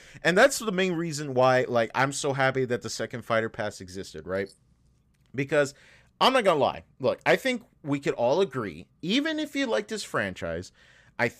and that's the main reason why. Like, I'm so happy that the second fighter pass existed, right? Because I'm not gonna lie. Look, I think we could all agree, even if you like this franchise. I